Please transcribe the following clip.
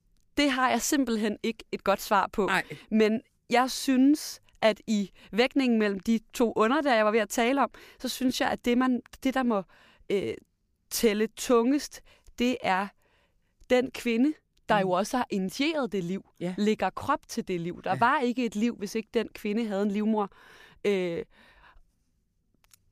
Det har jeg simpelthen ikke et godt svar på. Nej. Men jeg synes at i vækningen mellem de to under der jeg var ved at tale om så synes jeg at det man det der må øh, tælle tungest det er den kvinde der mm. jo også har initieret det liv ja. ligger krop til det liv der ja. var ikke et liv hvis ikke den kvinde havde en livmor øh,